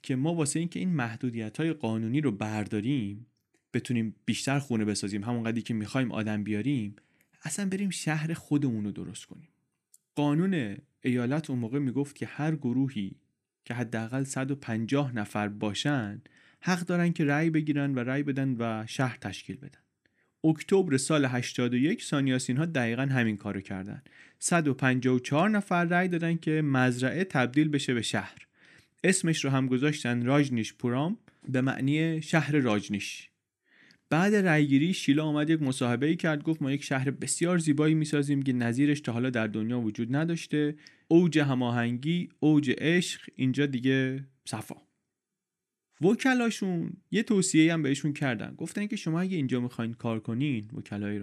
که ما واسه اینکه این محدودیت های قانونی رو برداریم بتونیم بیشتر خونه بسازیم همون قدی که میخوایم آدم بیاریم اصلا بریم شهر خودمون رو درست کنیم قانون ایالت اون موقع میگفت که هر گروهی که حداقل 150 نفر باشند، حق دارن که رای بگیرن و رای بدن و شهر تشکیل بدن اکتبر سال 81 سانیاسین ها دقیقا همین کارو کردن 154 نفر رأی دادن که مزرعه تبدیل بشه به شهر اسمش رو هم گذاشتن راجنیش پورام به معنی شهر راجنیش بعد رأی گیری شیلا آمد یک مصاحبه ای کرد گفت ما یک شهر بسیار زیبایی می سازیم که نظیرش تا حالا در دنیا وجود نداشته اوج هماهنگی اوج عشق اینجا دیگه صفا وکلاشون یه توصیه هم بهشون کردن گفتن که شما اگه اینجا میخواین کار کنین وکلای